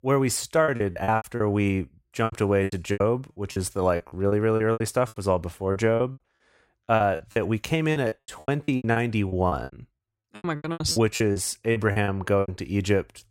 where we started after we jumped away to job which is the like really really early stuff was all before job uh, that we came in at 2091 Oh my goodness! Which is Abraham going to Egypt